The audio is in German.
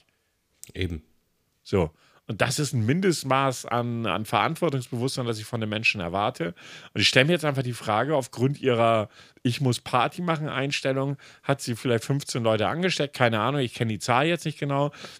Eben. So. Und das ist ein Mindestmaß an, an Verantwortungsbewusstsein, das ich von den Menschen erwarte. Und ich stelle mir jetzt einfach die Frage: Aufgrund ihrer Ich muss Party machen Einstellung, hat sie vielleicht 15 Leute angesteckt? Keine Ahnung, ich kenne die Zahl jetzt nicht genau.